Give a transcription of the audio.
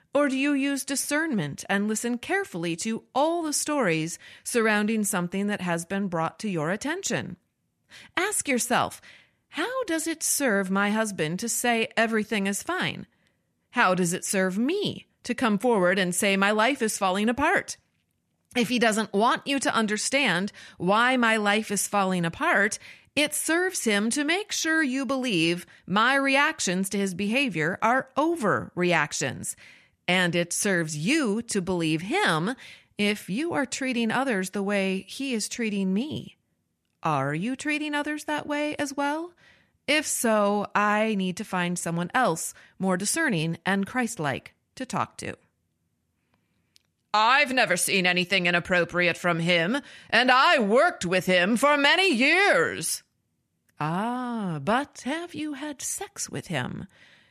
Or do you use discernment and listen carefully to all the stories surrounding something that has been brought to your attention? Ask yourself how does it serve my husband to say everything is fine? How does it serve me to come forward and say my life is falling apart? If he doesn't want you to understand why my life is falling apart, it serves him to make sure you believe my reactions to his behavior are overreactions. And it serves you to believe him if you are treating others the way he is treating me. Are you treating others that way as well? If so, I need to find someone else more discerning and Christ like to talk to. I've never seen anything inappropriate from him, and I worked with him for many years. Ah, but have you had sex with him?